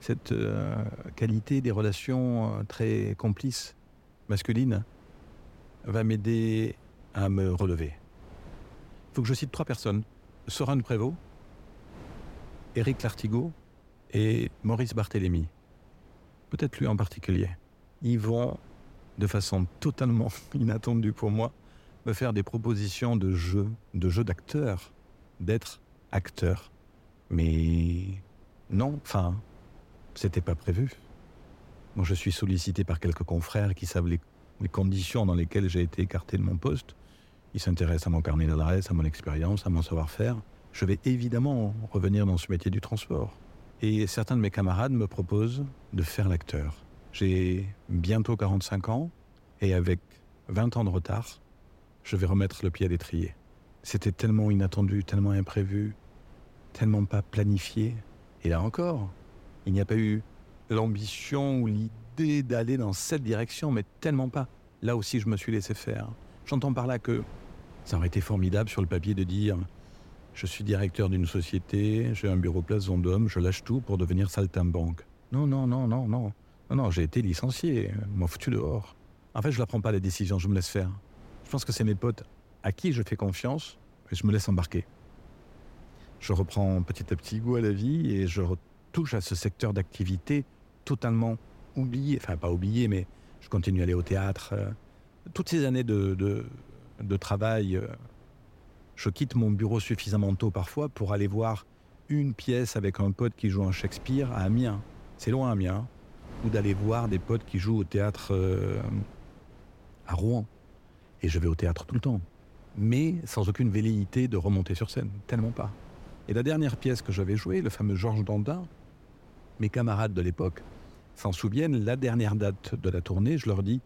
cette qualité des relations très complices, masculines, va m'aider à me relever. Donc je cite trois personnes: Soran Prévost, Éric Lartigot et Maurice Barthélémy. Peut-être lui en particulier. Ils vont, de façon totalement inattendue pour moi, me faire des propositions de jeu, de jeu d'acteur, d'être acteur. Mais non, enfin, c'était pas prévu. Moi je suis sollicité par quelques confrères qui savent les, les conditions dans lesquelles j'ai été écarté de mon poste. Il s'intéresse à mon carnet d'adresse, à mon expérience, à mon savoir-faire. Je vais évidemment revenir dans ce métier du transport. Et certains de mes camarades me proposent de faire l'acteur. J'ai bientôt 45 ans, et avec 20 ans de retard, je vais remettre le pied à l'étrier. C'était tellement inattendu, tellement imprévu, tellement pas planifié. Et là encore, il n'y a pas eu l'ambition ou l'idée d'aller dans cette direction, mais tellement pas. Là aussi, je me suis laissé faire. J'entends par là que... Ça aurait été formidable sur le papier de dire Je suis directeur d'une société, j'ai un bureau place, Vendôme, je lâche tout pour devenir saltimbanque. Non, » Non, non, non, non, non. Non, j'ai été licencié, m'en foutu dehors. En fait, je ne la prends pas les décisions, je me laisse faire. Je pense que c'est mes potes à qui je fais confiance et je me laisse embarquer. Je reprends petit à petit goût à la vie et je retouche à ce secteur d'activité totalement oublié. Enfin, pas oublié, mais je continue à aller au théâtre. Toutes ces années de. de de travail, je quitte mon bureau suffisamment tôt parfois pour aller voir une pièce avec un pote qui joue un Shakespeare à Amiens. C'est loin Amiens. Ou d'aller voir des potes qui jouent au théâtre euh... à Rouen. Et je vais au théâtre tout le temps. Mais sans aucune velléité de remonter sur scène. Tellement pas. Et la dernière pièce que j'avais jouée, le fameux Georges Dandin, mes camarades de l'époque s'en souviennent, la dernière date de la tournée, je leur dis,